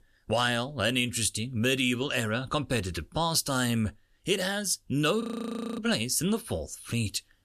while an interesting medieval era competitive pastime, it has no place in the fourth fleet,